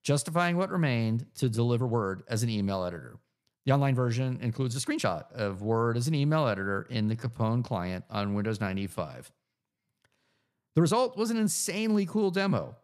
justifying what remained to deliver Word as an email editor. The online version includes a screenshot of Word as an email editor in the Capone client on Windows 95 the result was an insanely cool demo